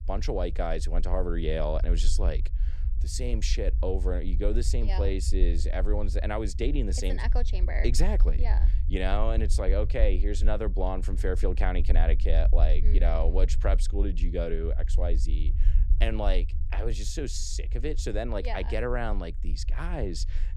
bunch of white guys who went to Harvard or Yale, and it was just like the same shit over, and over. you go to the same yeah. places everyone's and i was dating the it's same an echo chamber exactly yeah you know and it's like okay here's another blonde from fairfield county connecticut like mm. you know which prep school did you go to x y z and like i was just so sick of it so then like yeah. i get around like these guys